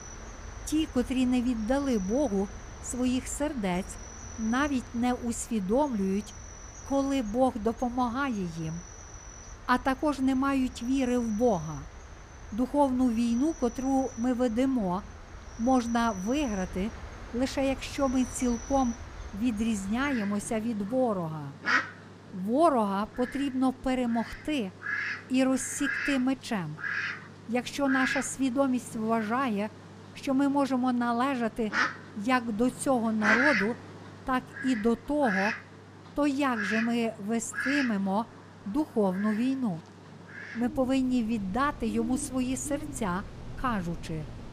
ті, котрі не віддали Богу своїх сердець. Навіть не усвідомлюють, коли Бог допомагає їм, а також не мають віри в Бога, духовну війну, котру ми ведемо, можна виграти, лише якщо ми цілком відрізняємося від ворога. Ворога потрібно перемогти і розсікти мечем. Якщо наша свідомість вважає, що ми можемо належати, як до цього народу. Так і до того, то як же ми вестимемо духовну війну. Ми повинні віддати йому свої серця, кажучи: